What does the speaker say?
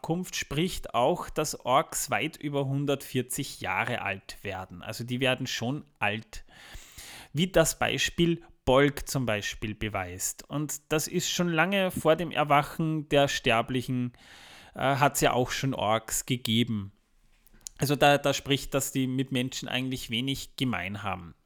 spricht auch, dass Orks weit über 140 Jahre alt werden. Also, die werden schon alt. Wie das Beispiel Bolk zum Beispiel beweist. Und das ist schon lange vor dem Erwachen der Sterblichen, äh, hat es ja auch schon Orks gegeben. Also, da, da spricht, dass die mit Menschen eigentlich wenig gemein haben.